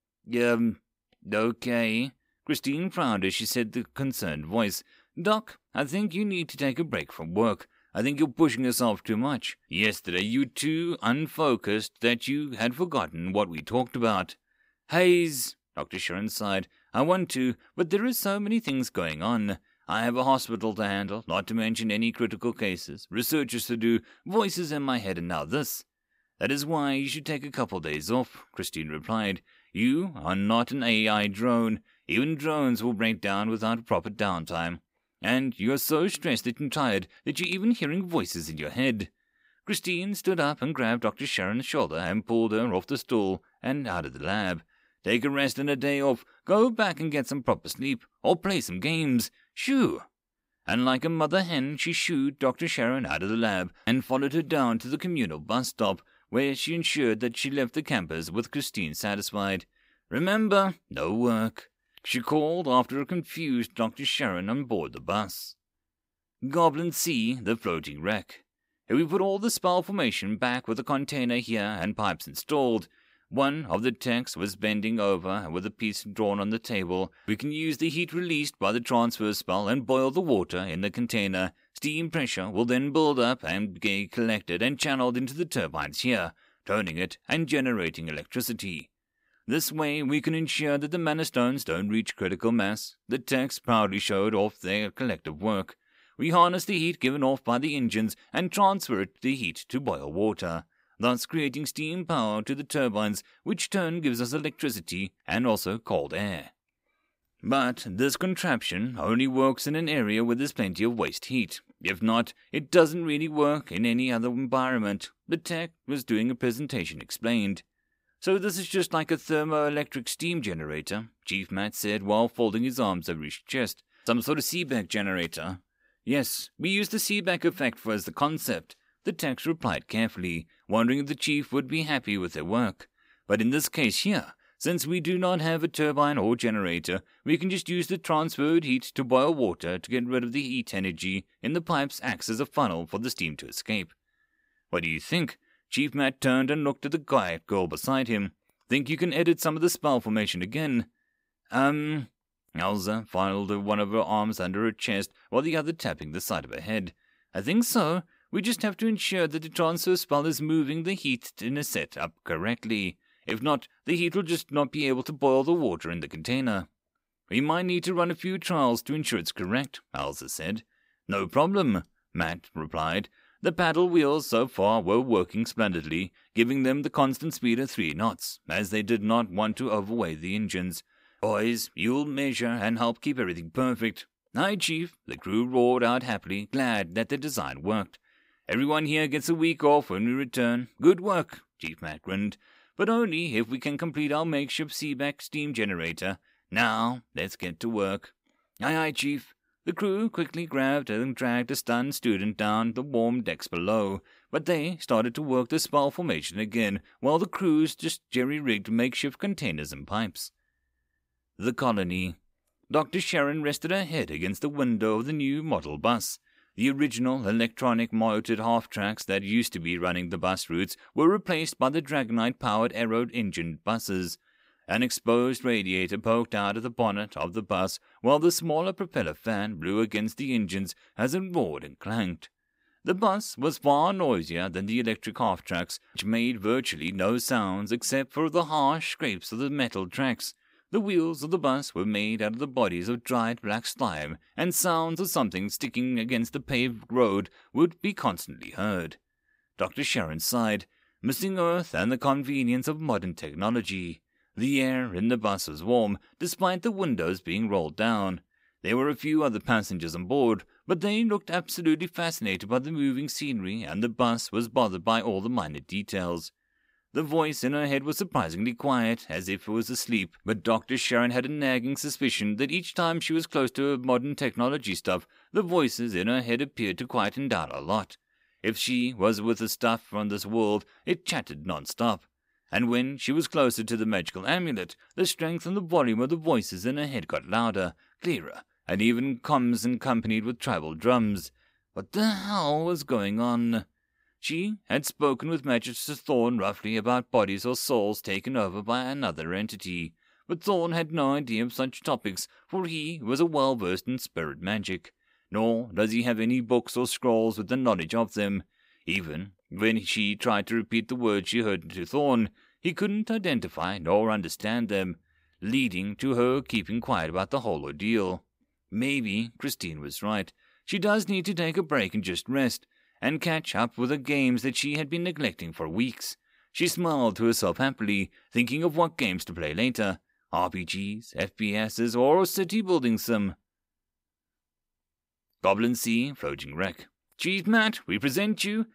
Um okay. Christine frowned as she said the concerned voice. Doc, I think you need to take a break from work. I think you're pushing yourself too much. Yesterday you too unfocused that you had forgotten what we talked about. Haze, Dr. Sharon sighed. I want to, but there are so many things going on. I have a hospital to handle, not to mention any critical cases, researchers to do, voices in my head, and now this. That is why you should take a couple days off, Christine replied. You are not an AI drone. Even drones will break down without a proper downtime. And you are so stressed and tired that you're even hearing voices in your head. Christine stood up and grabbed Dr. Sharon's shoulder and pulled her off the stool and out of the lab. Take a rest and a day off, go back and get some proper sleep, or play some games. Shoo! And like a mother hen, she shooed Dr. Sharon out of the lab and followed her down to the communal bus stop, where she ensured that she left the campers with Christine satisfied. Remember, no work. She called after a confused Dr. Sharon on board the bus. Goblin C, the floating wreck. If we put all the spell formation back with a container here and pipes installed, one of the techs was bending over with a piece drawn on the table. we can use the heat released by the transfer spell and boil the water in the container steam pressure will then build up and be collected and channeled into the turbines here turning it and generating electricity. this way we can ensure that the mana stones don't reach critical mass the techs proudly showed off their collective work we harness the heat given off by the engines and transfer it to the heat to boil water thus creating steam power to the turbines, which turn gives us electricity and also cold air. But this contraption only works in an area where there's plenty of waste heat. If not, it doesn't really work in any other environment. The tech was doing a presentation explained. So this is just like a thermoelectric steam generator, Chief Matt said while folding his arms over his chest. Some sort of Seebeck generator? Yes, we use the Seebeck effect for as the concept. The text replied carefully, wondering if the chief would be happy with their work. But in this case here, yeah, since we do not have a turbine or generator, we can just use the transferred heat to boil water to get rid of the heat energy in the pipes acts as a funnel for the steam to escape. What do you think? Chief Matt turned and looked at the quiet girl beside him. Think you can edit some of the spell formation again? Um... Elza filed one of her arms under her chest while the other tapping the side of her head. I think so. We just have to ensure that the transfer spell so is moving the heat in a set up correctly. If not, the heat will just not be able to boil the water in the container. We might need to run a few trials to ensure it's correct, Alsa said. No problem, Matt replied. The paddle wheels so far were working splendidly, giving them the constant speed of three knots, as they did not want to overweigh the engines. Boys, you'll measure and help keep everything perfect. Hi, Chief, the crew roared out happily, glad that the design worked. Everyone here gets a week off when we return. Good work, Chief Matt But only if we can complete our makeshift seaback steam generator. Now let's get to work. Aye aye, Chief. The crew quickly grabbed and dragged a stunned student down the warm decks below, but they started to work the spall formation again, while the crews just jerry rigged makeshift containers and pipes. The Colony Doctor Sharon rested her head against the window of the new model bus. The original electronic motored half tracks that used to be running the bus routes were replaced by the dragonite powered aerod engine buses. An exposed radiator poked out of the bonnet of the bus while the smaller propeller fan blew against the engines as it roared and clanked. The bus was far noisier than the electric half tracks, which made virtually no sounds except for the harsh scrapes of the metal tracks. The wheels of the bus were made out of the bodies of dried black slime, and sounds of something sticking against the paved road would be constantly heard. Dr. Sharon sighed, missing earth and the convenience of modern technology. The air in the bus was warm, despite the windows being rolled down. There were a few other passengers on board, but they looked absolutely fascinated by the moving scenery, and the bus was bothered by all the minor details. The voice in her head was surprisingly quiet, as if it was asleep, but Dr. Sharon had a nagging suspicion that each time she was close to her modern technology stuff, the voices in her head appeared to quieten down a lot. If she was with the stuff from this world, it chatted nonstop. And when she was closer to the magical amulet, the strength and the volume of the voices in her head got louder, clearer, and even comms-accompanied with tribal drums. What the hell was going on? She had spoken with Magister Thorne roughly about bodies or souls taken over by another entity, but Thorne had no idea of such topics, for he was a well versed in spirit magic, nor does he have any books or scrolls with the knowledge of them. Even when she tried to repeat the words she heard to Thorne, he couldn't identify nor understand them, leading to her keeping quiet about the whole ordeal. Maybe Christine was right. She does need to take a break and just rest. And catch up with the games that she had been neglecting for weeks. She smiled to herself happily, thinking of what games to play later—RPGs, FPSs, or city building some. Goblin Sea Floating Wreck Chief Matt, we present you